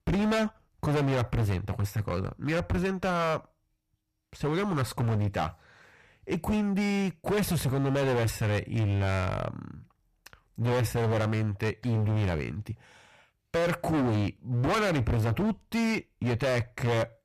prima, cosa mi rappresenta questa cosa? Mi rappresenta, se vogliamo, una scomodità. E quindi questo, secondo me, deve essere il... Deve essere veramente il 2020. Per cui buona ripresa a tutti. Iotech